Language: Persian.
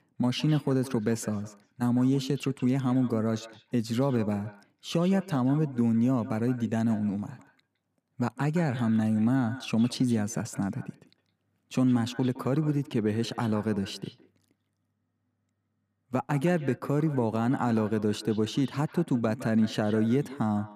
ماشین خودت رو بساز نمایشت رو توی همون گاراژ اجرا ببر شاید تمام دنیا برای دیدن اون اومد و اگر هم نیومد شما چیزی از دست ندادید چون مشغول کاری بودید که بهش علاقه داشتید و اگر به کاری واقعا علاقه داشته باشید حتی تو بدترین شرایط هم